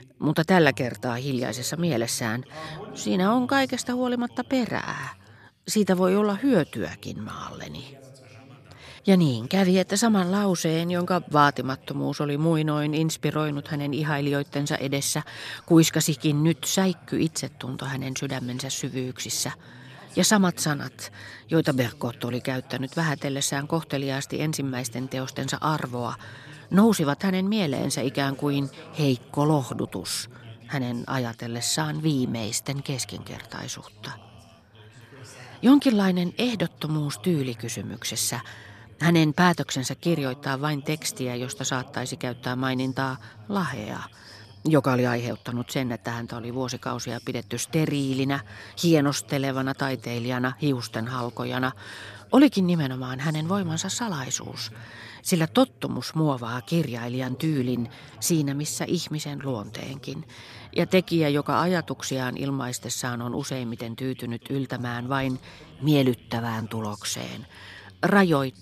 mutta tällä kertaa hiljaisessa mielessään, siinä on kaikesta huolimatta perää, siitä voi olla hyötyäkin maalleni. Ja niin kävi, että saman lauseen, jonka vaatimattomuus oli muinoin inspiroinut hänen ihailijoittensa edessä, kuiskasikin nyt säikky itsetunto hänen sydämensä syvyyksissä. Ja samat sanat, joita Berkot oli käyttänyt vähätellessään kohteliaasti ensimmäisten teostensa arvoa, nousivat hänen mieleensä ikään kuin heikko lohdutus hänen ajatellessaan viimeisten keskinkertaisuutta. Jonkinlainen ehdottomuus tyylikysymyksessä, hänen päätöksensä kirjoittaa vain tekstiä, josta saattaisi käyttää mainintaa lahea, joka oli aiheuttanut sen, että häntä oli vuosikausia pidetty steriilinä, hienostelevana taiteilijana, hiusten halkojana, olikin nimenomaan hänen voimansa salaisuus, sillä tottumus muovaa kirjailijan tyylin siinä, missä ihmisen luonteenkin, ja tekijä, joka ajatuksiaan ilmaistessaan on useimmiten tyytynyt yltämään vain miellyttävään tulokseen,